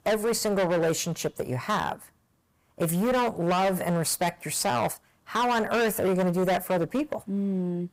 every single relationship that you have. If you don't love and respect yourself, how on earth are you going to do that for other people? Mm.